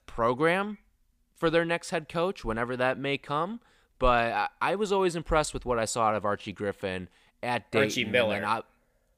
program for their next head coach whenever that may come but i, I was always impressed with what i saw out of archie griffin at Dayton, archie miller not,